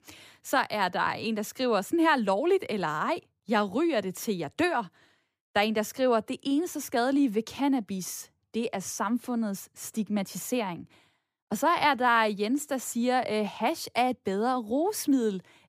Så er der en, der skriver sådan her, lovligt eller ej, jeg ryger det til jeg dør. Der er en, der skriver, det eneste skadelige ved cannabis, det er samfundets stigmatisering. Og så er der Jens, der siger, hash er et bedre rosmiddel